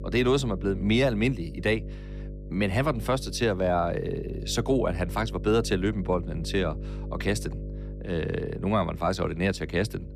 Og det er noget, som er blevet mere almindeligt i dag. Men han var den første til at være øh, så god, at han faktisk var bedre til at løbe en bold end til at, at kaste den. Øh, nogle gange var han faktisk ordinær nær til at kaste den,